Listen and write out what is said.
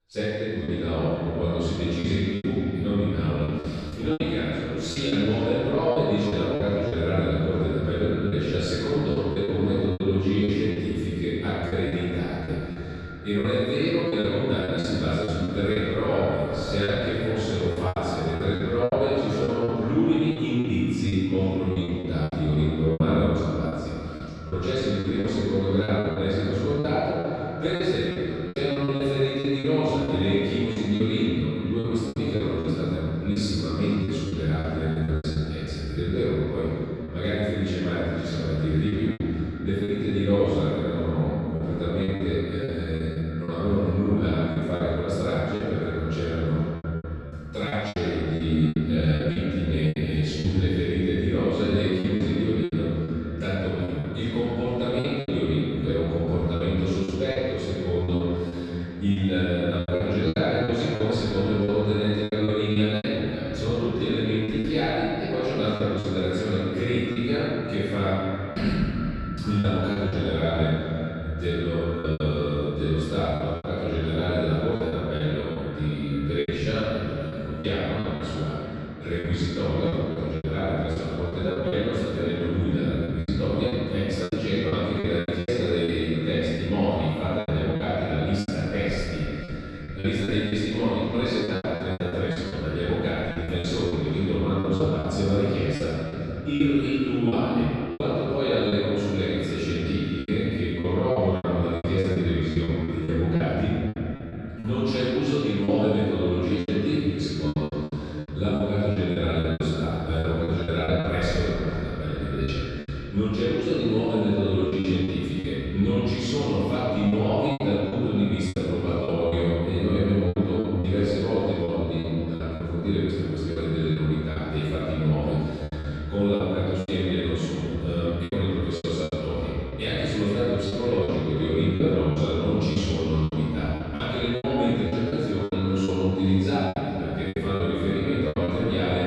7-2008, quando si decise in tv e non in aula. In ogni caso, sia sì nuove prove, dice l'Avvocato Generale della Corte d'Appello di Brescia, se condotte con metodologie scientifiche accreditate. E non è vero che la condanna si basa su tre prove. Se anche fossero false le tre prove, ci sono plurimi indizi contro gli imputati. Olindo Romano e Rosa Bazzi processo di primo e secondo grado con esito scontato. Per esempio, c'erano le ferite di Rosa e le ecchimosi di Olindo, due questioni che erano già state amplissimamente superate anche dalle sentenze, a dire il vero, ma poi magari Felice Manti ci saprà dire di più. Le ferite di Rosa erano completamente eh, non avevano nulla a che fare con la strage, perché non c'erano tracce di eh, vittime eh, sulle ferite di Rosa e le ecchimosi di Olindo Tantomeno il comportamento di Olindo, che era un comportamento sospetto secondo il, l'Avvocato Generale, così come secondo il luogotenente Gallorini all'epoca. Sono tutti elementi chiari. E poi c'è un'altra considerazione critica che fa l'Avvocato Generale dello, eh, dello Stato, l'Avvocato Generale della Corte d'Appello di Brescia, Domenico Chiaro, nella sua requisitoria l'avvocato generale presso la Corte d'Appello sta tenendo lui la requisitoria e sta dicendo anche che la richiesta dei testimoni fatta dagli avvocati, la lista testi la lista dei testimoni presentata 33 sono dagli avvocati difensori di Olindo Romano e Rosa Bazzi è una richiesta irrituale. Quanto poi alle consulenze scientifiche che corroborano la richiesta di revisione degli avvocati non c'è uso di nuove metodologie scientifiche secondo L'avvocato generale, dello stato, eh, L'Avvocato generale presso la Corte d'Appello di Brescia. Non c'è uso di nuove metodologie scientifiche, non ci sono fatti nuovi dal punto di vista probatorio. E noi abbiamo avuto diverse volte modo di approfondire questa questione delle novità, dei fatti nuovi, con l'Avvocato Schembri e non solo, eh, e con il professor Sartori. E anche sullo stato psicologico di Olindo e Rosa non ci sono novità. Anche le nuove intercettazioni non sono utilizzabili, perché fanno riferimento a materiale